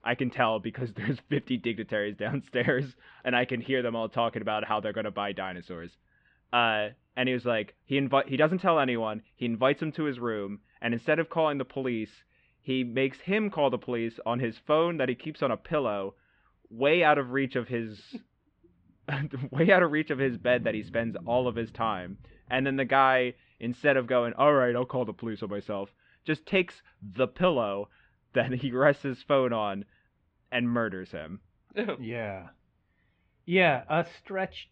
I can tell because there's fifty dignitaries downstairs, and I can hear them all talking about how they're gonna buy dinosaurs. Uh, and he was like, he invite. He doesn't tell anyone. He invites him to his room, and instead of calling the police, he makes him call the police on his phone that he keeps on a pillow, way out of reach of his. Way out of reach of his bed that he spends all of his time, and then the guy, instead of going, "All right, I'll call the police on myself," just takes the pillow, that he rests his phone on, and murders him. Ew. Yeah, yeah, a stretch